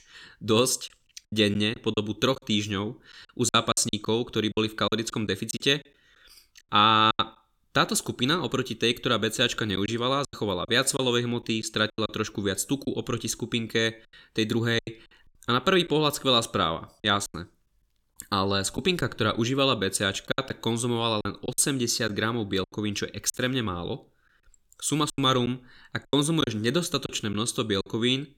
dosť denne, po dobu troch týždňov u zápasníkov, ktorí boli v kalorickom deficite a... Táto skupina oproti tej, ktorá BCAčka neužívala, zachovala viac svalové hmoty, stratila trošku viac tuku oproti skupinke tej druhej a na prvý pohľad skvelá správa, jasné. Ale skupinka, ktorá užívala BCAčka, tak konzumovala len 80 gramov bielkovín, čo je extrémne málo. Suma sumarum, ak konzumuješ nedostatočné množstvo bielkovín,